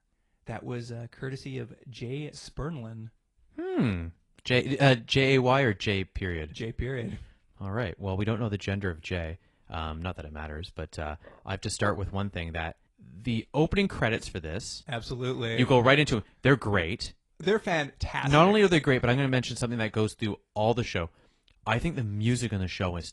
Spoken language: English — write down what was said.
That was a uh, courtesy of J Spernlin. Hmm. J uh J A Y or J period. J period. All right. Well, we don't know the gender of J. Um, not that it matters, but uh, I have to start with one thing: that the opening credits for this, absolutely, you go right into them. They're great. They're fantastic. Not only are they great, but I'm going to mention something that goes through all the show. I think the music in the show is